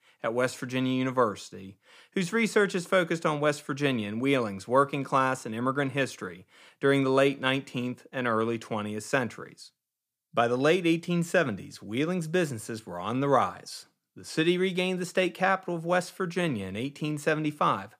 at west virginia university whose research is focused on west virginia and wheeling's working class and immigrant history during the late nineteenth and early twentieth centuries by the late eighteen seventies wheeling's businesses were on the rise the city regained the state capital of west virginia in eighteen seventy